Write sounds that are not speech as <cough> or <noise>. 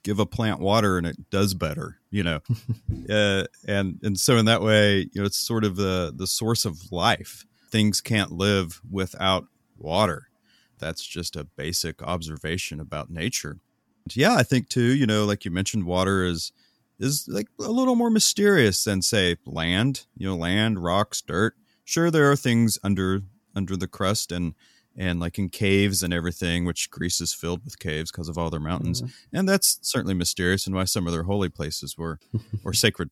give a plant water and it does better, you know. <laughs> uh, and, and so, in that way, you know, it's sort of the, the source of life things can't live without water that's just a basic observation about nature and yeah i think too you know like you mentioned water is is like a little more mysterious than say land you know land rocks dirt sure there are things under under the crust and and like in caves and everything which greece is filled with caves because of all their mountains mm-hmm. and that's certainly mysterious and why some of their holy places were or <laughs> sacred